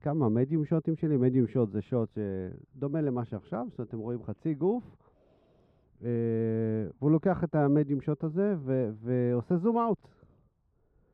כמה מדיום שוטים שלי, מדיום שוט זה שוט שדומה למה שעכשיו, זאת אומרת, הם רואים חצי גוף. Uh, והוא לוקח את המדיום שוט הזה ו, ועושה זום-אאוט.